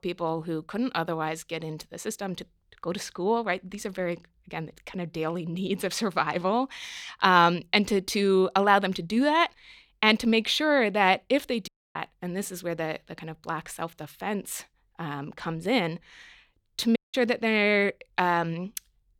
people who couldn't otherwise get into the system, to go to school, right? These are very again the kind of daily needs of survival um, and to, to allow them to do that and to make sure that if they do that and this is where the, the kind of black self-defense um, comes in to make sure that they're um,